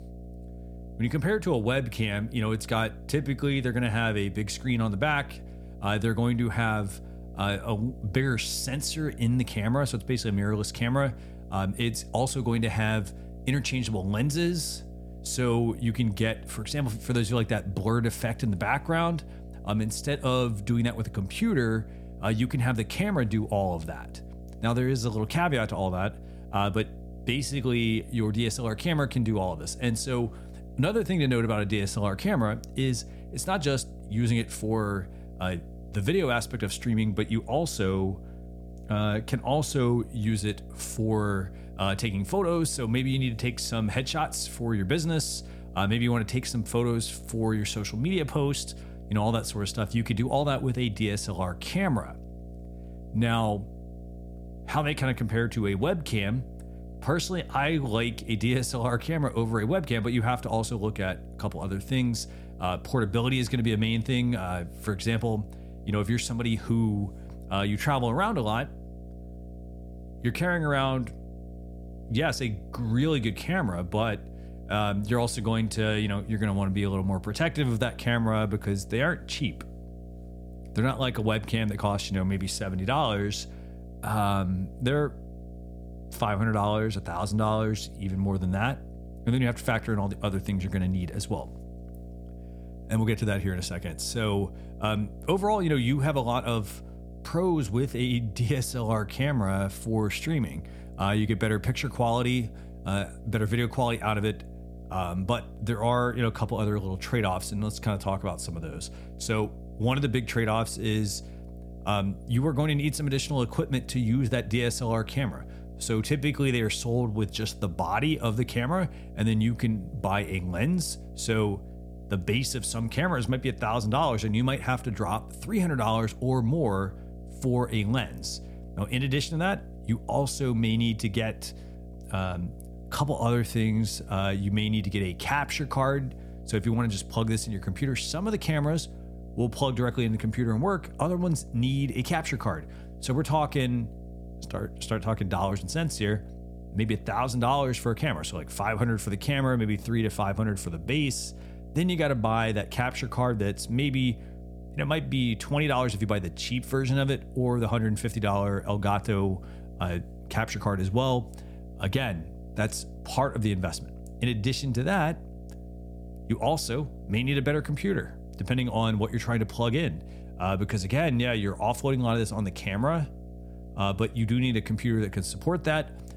when you compare it to a webcam, you know, it's got typically they're going to have a big screen on the back, uh, they're going to have uh, a bigger sensor in the camera. So it's basically a mirrorless camera. Um, it's also going to have interchangeable lenses. So you can get, for example, for those who like that blurred effect in the background, um, instead of doing that with a computer, uh, you can have the camera do all of that. Now, there is a little caveat to all of that, uh, but basically, your DSLR camera can do all of this. And so, another thing to note about a DSLR camera is it's not just using it for, uh, the video aspect of streaming, but you also uh, can also use it for uh, taking photos. So maybe you need to take some headshots for your business. Uh, maybe you want to take some photos for your social media posts. You know all that sort of stuff. You could do all that with a DSLR camera. Now, how they kind of compare to a webcam. Personally, I like a DSLR camera over a webcam. But you have to also look at a couple other things. Uh, portability is going to be a main thing. Uh, for example. You know, if you're somebody who uh, you travel around a lot, you're carrying around, yes, a g- really good camera, but um, you're also going to, you know, you're going to want to be a little more protective of that camera because they aren't cheap. They're not like a webcam that costs, you know, maybe $70. Um, they're $500, $1,000, even more than that. And then you have to factor in all the other things you're going to need as well. And we'll get to that here in a second. So um, overall, you know, you have a lot of pros with a DSLR camera for streaming. Uh, you get better picture quality, uh, better video quality out of it. Um, but there are you know, a couple other little trade offs, and let's kind of talk about some of those. So one of the big trade offs is um, you are going to need some additional equipment to use that DSLR camera. So typically, they are sold with just the body of the camera, and then you can buy a lens. So the base of some cameras might be thousand dollars, and you might have to drop three hundred dollars or more for a lens. Now, in addition to that, you also may need to get um, a couple other things. Uh, you may need to get a capture card. So, if you want to just plug this in your computer, some of the cameras will plug directly in the computer and work. Other ones need a capture card. So, we're talking start start talking dollars and cents here. Maybe thousand dollars for a camera. So, like five hundred for the camera, maybe three to five hundred for the base. Then you got to buy that capture card that's maybe, you know, it might be $20 if you buy the cheap version of it or the $150 Elgato uh, capture card as well. Again, that's part of the investment. In addition to that, you also may need a better computer depending on what you're trying to plug in. Uh, because again, yeah, you're offloading a lot of this on the camera, uh, but you do need a computer that can support that.